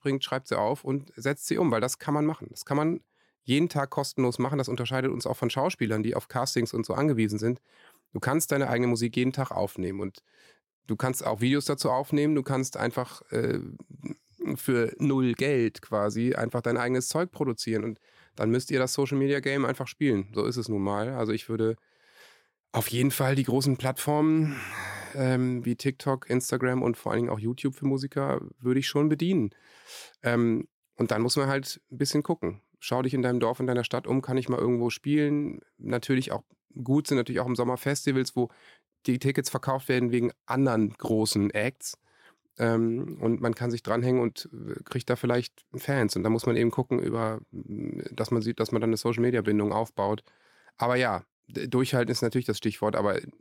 schreibt sie auf und setzt sie um, weil das kann man machen. Das kann man jeden Tag kostenlos machen, das unterscheidet uns auch von Schauspielern, die auf Castings und so angewiesen sind. Du kannst deine eigene Musik jeden Tag aufnehmen und Du kannst auch Videos dazu aufnehmen, du kannst einfach äh, für null Geld quasi einfach dein eigenes Zeug produzieren und dann müsst ihr das Social Media Game einfach spielen. So ist es nun mal. Also ich würde auf jeden Fall die großen Plattformen ähm, wie TikTok, Instagram und vor allen Dingen auch YouTube für Musiker würde ich schon bedienen. Ähm, und dann muss man halt ein bisschen gucken. Schau dich in deinem Dorf, in deiner Stadt um, kann ich mal irgendwo spielen. Natürlich auch gut sind natürlich auch im Sommer Festivals, wo die Tickets verkauft werden wegen anderen großen Acts. Und man kann sich dranhängen und kriegt da vielleicht Fans. Und da muss man eben gucken über, dass man sieht, dass man dann eine Social-Media-Bindung aufbaut. Aber ja, durchhalten ist natürlich das Stichwort. Aber